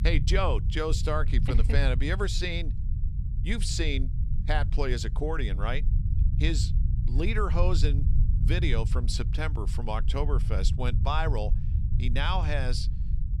hey Joe, Joe Starkey from the fan. Have you ever seen you've seen Pat play as accordion, right? His leader hosing video from September from Octoberfest, went viral. He now has